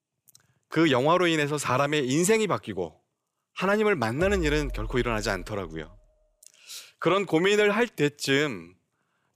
그 영화로 인해서 사람의 인생이 바뀌고, 하나님을 만나는 일은 결코 일어나지 않더라고요. 그런 고민을 할 때쯤